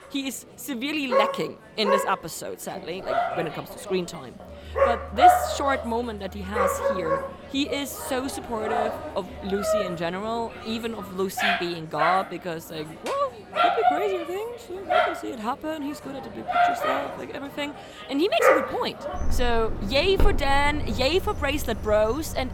he is severely lacking in this episode sadly like when it comes to screen time but this short moment that he has here he is so supportive of lucy in general even of lucy being god because like well could be crazier things like i can see it happen he's good at the big picture stuff like everything and he makes a good point so, yay for Dan, yay for bracelet bros, and